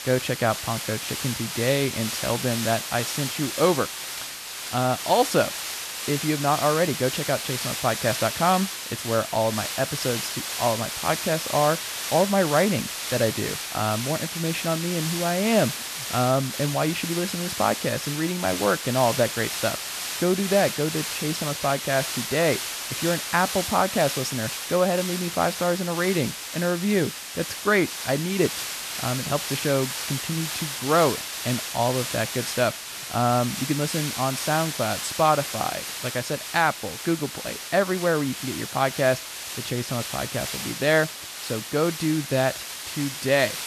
go check out Ponco chicken today and tell them that i sent you over uh, also if you have not already go check out jason's it's where all of my episodes to all of my podcasts are all of my writing that i do uh, more information on me and who i am um, and why you should be listening to this podcast and reading my work and all of that great stuff go do that go to chase thomas podcast today if you're an apple podcast listener go ahead and leave me five stars and a rating and a review that's great i need it um, it helps the show continue to grow and all of that good stuff. Um, you can listen on SoundCloud, Spotify, like I said, Apple, Google Play, everywhere where you can get your podcast. The Chase Thomas podcast will be there, so go do that today.